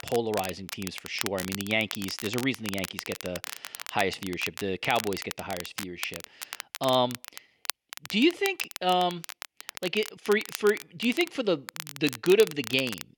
polarizing teams for sure. I mean, the Yankees, there's a reason the Yankees get the highest viewership, the Cowboys get the highest viewership. Um, do you think. Um, like for for? Do you think for the, the good of the game,